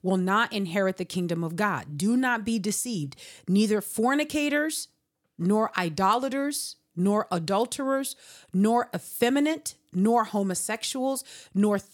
will not inherit the kingdom of God. Do not be deceived. Neither fornicators, nor idolaters, nor adulterers, nor effeminate, nor homosexuals, nor